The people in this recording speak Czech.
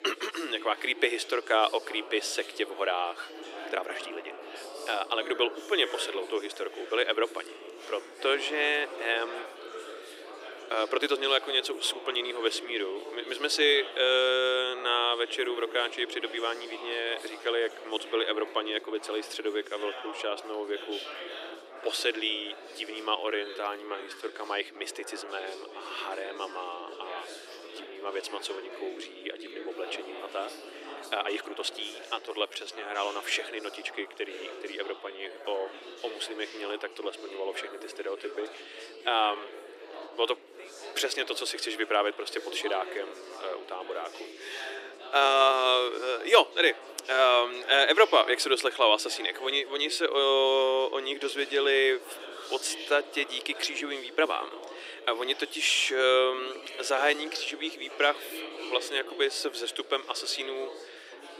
taková um, creepy historka o creepy sektě v horách, která vraždí lidi. Uh, ale kdo byl úplně posedlou tou historikou, byli Evropani. Protože proto um, uh, pro ty to znělo jako něco úplně jiného vesmíru. My, my jsme si uh, na večeru v Rokáči při dobývání Vídně říkali, jak moc byli Evropani jako celý středověk a velkou část novověku věku posedlí divnýma orientálníma historikama, jejich mysticismem a harémama a divnýma věcma, co oni kouří a divným oblečením a tak. A jejich krutostí, a tohle přesně hrálo na všechny notičky, který, který Evropani o, o muslimech měli, tak tohle splňovalo všechny ty stereotypy. Um, bylo to přesně to, co si chceš vyprávět prostě pod širákem uh, u táboráku. Uh, uh, jo, tedy, um, uh, Evropa, jak se doslechla o Asasínech, oni, oni se o, o nich dozvěděli v podstatě díky křížovým výpravám. A oni totiž um, zahájení křížových výprav vlastně jakoby se vzestupem Asasínů.